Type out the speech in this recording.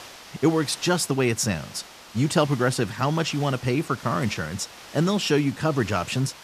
It works just the way it sounds. You tell Progressive how much you want to pay for car insurance, and they'll show you coverage options